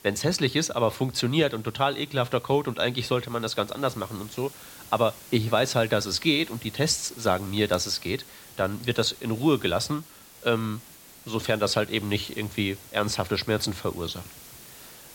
Wenn es hässlich ist, aber funktioniert und total ekelhafter Code und eigentlich sollte man das ganz anders machen und so, aber ich weiß halt, dass es geht und die Tests sagen mir, dass es geht, dann wird das in Ruhe gelassen, ähm, sofern das halt eben nicht irgendwie ernsthafte Schmerzen verursacht.